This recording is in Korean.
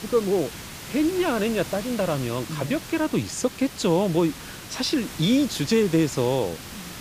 러 뭐, 했냐 안 했냐 따진다라면 가볍게라도 있었겠죠. 뭐, 사실 이 주제에 대해서